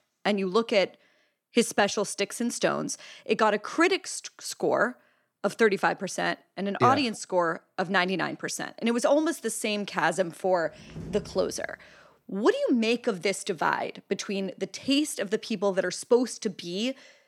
and you look at his special sticks and stones. It got a critic's score of thirty five percent and an yeah. audience score of ninety nine percent. And it was almost the same chasm for the closer. What do you make of this divide between the taste of the people that are supposed to be